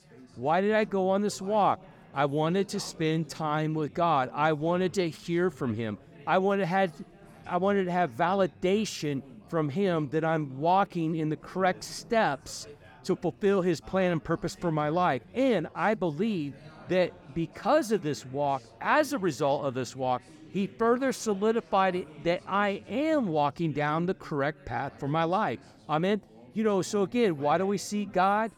why did i go on this walk i wanted to spend time with god i wanted to hear from him i wanted to have I wanted to have validation from him that I'm walking in the correct steps to fulfill his plan and purpose for my life. And I believe that because of this walk, as a result of this walk, he further solidified it that I am walking down the correct path for my life. Amen. You know, so again, why do we seek God